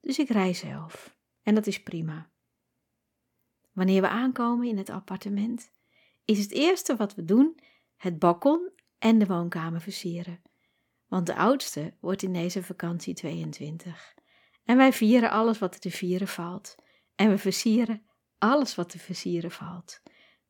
Dus ik rij zelf. En dat is prima. Wanneer we aankomen in het appartement, is het eerste wat we doen het balkon en de woonkamer versieren. Want de oudste wordt in deze vakantie 22. En wij vieren alles wat te vieren valt. En we versieren alles wat te versieren valt.